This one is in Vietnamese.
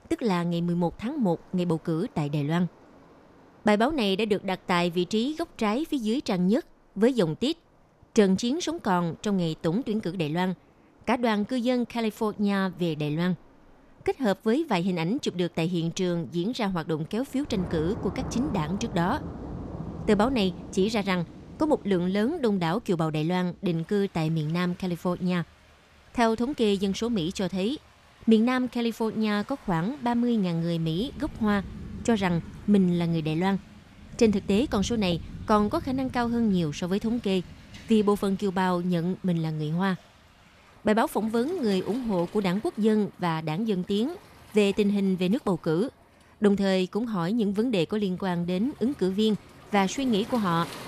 tức là ngày 11 tháng 1, ngày bầu cử tại Đài Loan. Bài báo này đã được đặt tại vị trí góc trái phía dưới trang nhất với dòng tít Trận chiến sống còn trong ngày tổng tuyển cử Đài Loan cả đoàn cư dân California về Đài Loan. Kết hợp với vài hình ảnh chụp được tại hiện trường diễn ra hoạt động kéo phiếu tranh cử của các chính đảng trước đó. Tờ báo này chỉ ra rằng có một lượng lớn đông đảo kiều bào Đài Loan định cư tại miền Nam California. Theo thống kê dân số Mỹ cho thấy, miền Nam California có khoảng 30.000 người Mỹ gốc hoa cho rằng mình là người Đài Loan. Trên thực tế, con số này còn có khả năng cao hơn nhiều so với thống kê vì bộ phận kiều bào nhận mình là người Hoa bài báo phỏng vấn người ủng hộ của đảng quốc dân và đảng dân tiến về tình hình về nước bầu cử, đồng thời cũng hỏi những vấn đề có liên quan đến ứng cử viên và suy nghĩ của họ